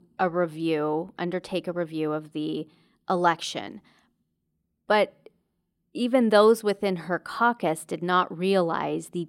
a review, undertake a review of the election. But even those within her caucus did not realize the